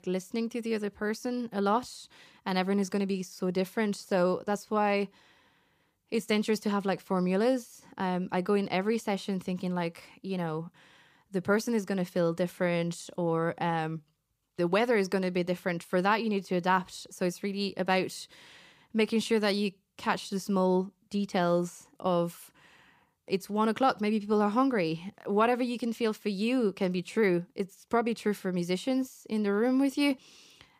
listening to the other person a lot, and everyone is going to be so different. So that's why it's dangerous to have like formulas. Um, I go in every session thinking, like, you know, the person is going to feel different or um, the weather is going to be different. For that, you need to adapt. So it's really about making sure that you catch the small details of. It's one o'clock. Maybe people are hungry. Whatever you can feel for you can be true. It's probably true for musicians in the room with you.